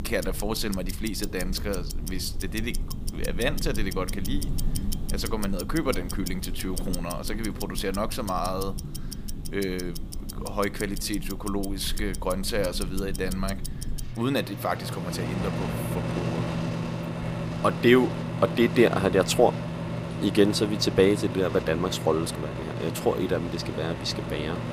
kan jeg da forestille mig, at de fleste danskere, hvis det er det, de er vant til, det de godt kan lide, at så går man ned og køber den kylling til 20 kroner, og så kan vi producere nok så meget øh, højkvalitetsøkologiske økologiske økologisk, grøntsager og så videre i Danmark, uden at det faktisk kommer til at ændre på forbruget. Og det er jo, og det der, jeg tror, igen, så er vi tilbage til det der, hvad Danmarks rolle skal være det her. Og jeg tror, et af dem, det skal være, at vi skal være